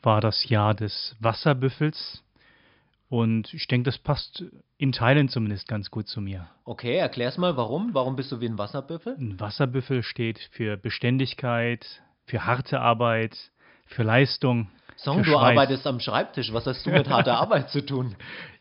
War das Jahr des Wasserbüffels? Und ich denke, das passt in Teilen zumindest ganz gut zu mir. Okay, erklär's mal, warum? Warum bist du wie ein Wasserbüffel? Ein Wasserbüffel steht für Beständigkeit, für harte Arbeit, für Leistung. Song, für du Schreis. arbeitest am Schreibtisch. Was hast du mit harter Arbeit zu tun?